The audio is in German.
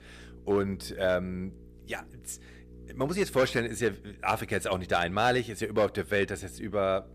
Und ähm, ja... Jetzt, man muss sich jetzt vorstellen, ist ja Afrika jetzt auch nicht da einmalig, ist ja überhaupt der Welt, dass jetzt über